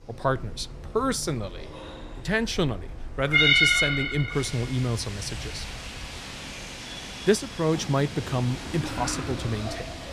or partners personally, intentionally, rather than just sending impersonal emails or messages. This approach might become impossible to maintain